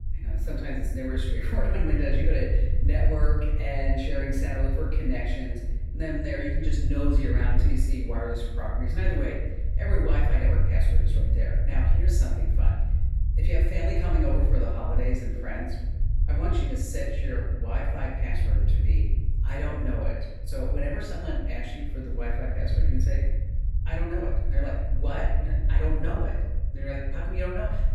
I know sometimes it's never as straightforward on Windows. You go to Network and Sharing Center, look for Connections, and then there you can just nosy around until you see Wireless Properties. And either way, every Wi-Fi network password is right there. Now, here's something fun: if you have family coming over for the holidays and friends. I want you to set your Wi Fi password to be, I don't know it. So, whenever someone asks you for the Wi Fi password, you can say, I don't know it. And they're like, What? Like, I don't know it. They're like, How come you don't know